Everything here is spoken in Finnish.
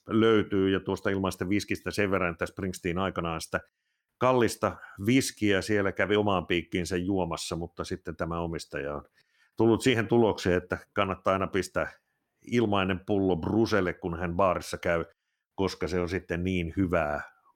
löytyy, ja tuosta ilmaista viskistä sen verran, että Springsteen aikanaan sitä kallista viskiä siellä kävi omaan piikkiinsä juomassa, mutta sitten tämä omistaja on tullut siihen tulokseen, että kannattaa aina pistää ilmainen pullo Bruselle, kun hän baarissa käy, koska se on sitten niin hyvää